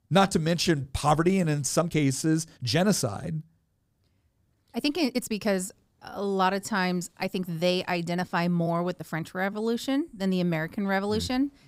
not to mention poverty and in some cases genocide i think it's because a lot of times i think they identify more with the french revolution than the american revolution